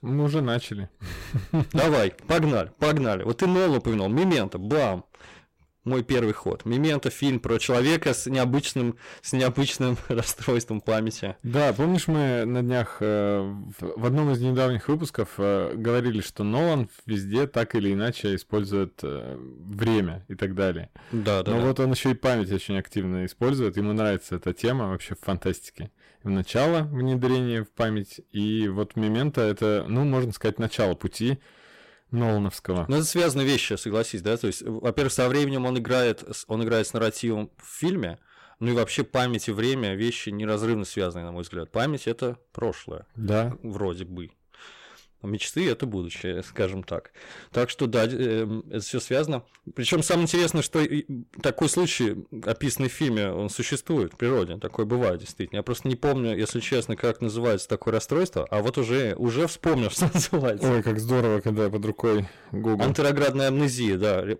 Мы уже начали. Давай, погнали, погнали. Вот ты Нолу упомянул, Мимента, бам мой первый ход. Мементо фильм про человека с необычным, с необычным расстройством памяти. Да, помнишь мы на днях в одном из недавних выпусков говорили, что Нолан везде так или иначе использует время и так далее. Да, да, Но да. Но вот он еще и память очень активно использует. Ему нравится эта тема вообще в фантастике. В начало внедрения в память и вот Мементо это, ну можно сказать начало пути. Нолановского. Ну, Но это связанные вещи, согласись, да? То есть, во-первых, со временем он играет, он играет с нарративом в фильме, ну и вообще память и время вещи неразрывно связаны, на мой взгляд. Память это прошлое. Да. Вроде бы мечты — это будущее, скажем так. Так что, да, это все связано. Причем самое интересное, что такой случай, описанный в фильме, он существует в природе, такое бывает действительно. Я просто не помню, если честно, как называется такое расстройство, а вот уже, уже вспомнил, что называется. Ой, как здорово, когда под рукой Google. Антероградная амнезия, да,